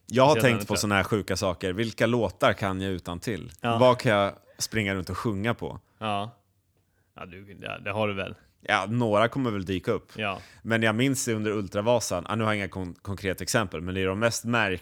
Det jag har tänkt på sådana här sjuka saker, vilka låtar kan jag utan till? Ja. Vad kan jag springa runt och sjunga på? Ja, ja du, det, det har du väl? Ja, några kommer väl dyka upp. Ja. Men jag minns det under Ultravasan, ah, nu har jag inga kon- konkreta exempel, men det är de mest